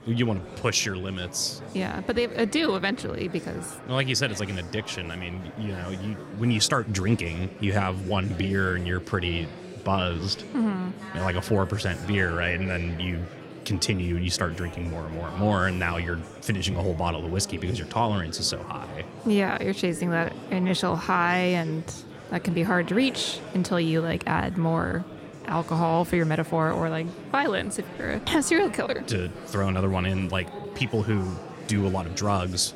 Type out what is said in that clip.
you want to push your limits. Yeah. But they uh, do eventually because, well, like you said, it's like an addiction. I mean, you know, you, when you start drinking, you have one beer and you're pretty buzzed, mm-hmm. like a 4% beer, right? And then you, Continue, you start drinking more and more and more, and now you're finishing a whole bottle of whiskey because your tolerance is so high. Yeah, you're chasing that initial high, and that can be hard to reach until you like add more alcohol for your metaphor or like violence if you're a serial killer. To throw another one in, like people who do a lot of drugs